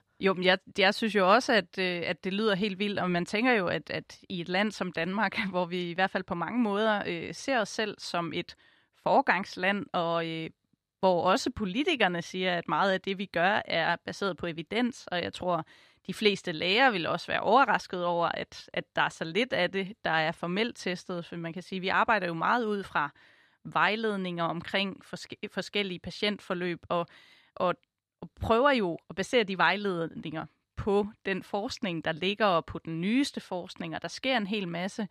Jo, men jeg, jeg synes jo også, at, at det lyder helt vildt. Og man tænker jo, at, at i et land som Danmark, hvor vi i hvert fald på mange måder øh, ser os selv som et. Foregangsland, og øh, hvor også politikerne siger, at meget af det, vi gør, er baseret på evidens, og jeg tror, de fleste læger vil også være overrasket over, at, at der er så lidt af det, der er formelt testet, For man kan sige, at vi arbejder jo meget ud fra vejledninger omkring forskellige patientforløb og, og, og prøver jo at basere de vejledninger på den forskning, der ligger, og på den nyeste forskning, og der sker en hel masse.